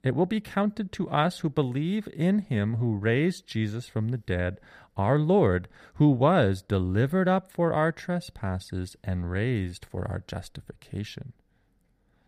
"It will be counted to us who believe in Him who raised Jesus from the dead, our Lord, who was delivered up for our trespasses and raised for our justification."